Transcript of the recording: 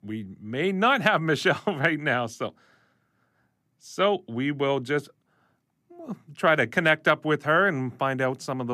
we may not have Michelle right now, so so we will just Try to connect up with her and find out some of